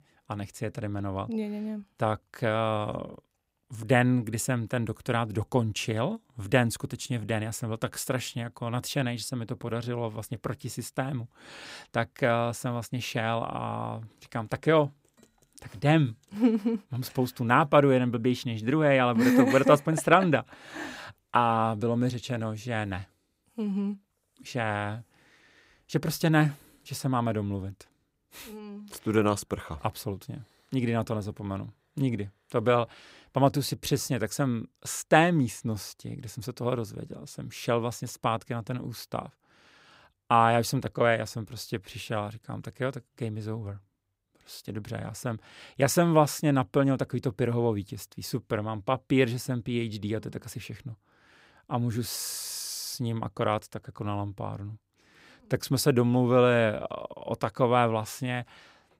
a nechci je tady jmenovat, nie, nie, nie. tak... Uh, v den, kdy jsem ten doktorát dokončil, v den, skutečně v den, já jsem byl tak strašně jako nadšený, že se mi to podařilo vlastně proti systému, tak uh, jsem vlastně šel a říkám, tak jo, tak jdem. Mám spoustu nápadů, jeden blbější než druhý, ale bude to, bude to aspoň stranda. A bylo mi řečeno, že ne. že, že prostě ne, že se máme domluvit. Studená mm. sprcha. Absolutně. Nikdy na to nezapomenu. Nikdy. To byl, pamatuju si přesně, tak jsem z té místnosti, kde jsem se toho rozvěděl, jsem šel vlastně zpátky na ten ústav. A já jsem takové, já jsem prostě přišel a říkám, tak jo, tak game is over. Prostě dobře, já jsem, já jsem vlastně naplnil takovýto pyrhovo vítězství. Super, mám papír, že jsem PhD a to je tak asi všechno. A můžu s ním akorát tak jako na lampárnu. Tak jsme se domluvili o takové vlastně,